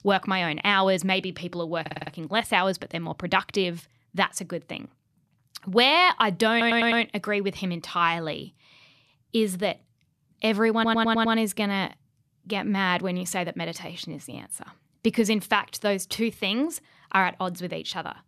work my own hours. Maybe people are working less hours, but they're more productive. That's a good thing. Where I don't agree with him entirely is that everyone is going to get mad when you say that meditation is the answer, because in fact, those two things are at odds with each other.